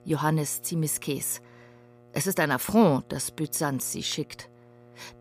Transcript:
Johannes Zimiskes. Es ist ein Affront, das Byzanz sie schickt.